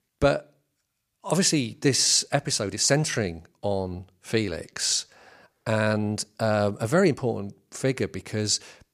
but obviously this episode is centering on felix and uh, a very important figure because